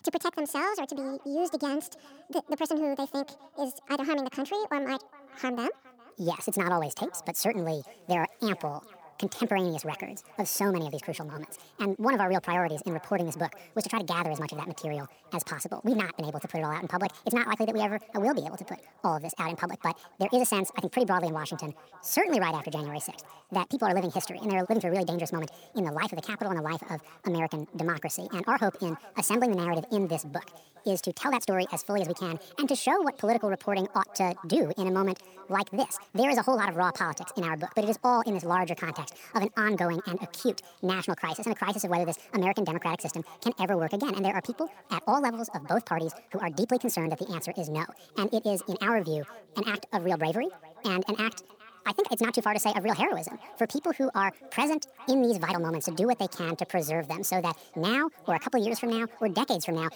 to protect themselves or to be used against the the person who they think is either harming the country or might harm them? Yes, it's not always tapes, but certainly there are ample contemporaneous records of so many of these crucial moments. And one of our real priorities in reporting this book was to try to gather as much of that material as possible. We've not been able to put it all out in public. It's not likely that we ever will be able to put all of this out in public, but there is a sense, I think pretty broadly in Washington, certainly right after January 6th that people are living history and they're living through a really dangerous moment in the life of the capital and the life of American democracy and our hope in assembling the narrative in this book is to tell that story as fully as we can and to show what political reporting ought to do in a moment like this there is a whole lot of raw politics in our book but it is all in this larger context of an ongoing and acute national crisis and a crisis of whether this american democratic system can ever work again and there are people at all levels of both parties who are deeply concerned that the answer is no and it is in our view an act of real bravery and an act i think it's not too far to say of real heroism for people who are present in these vital moments to do what they can to preserve them so that now or a couple of years from now or decades from now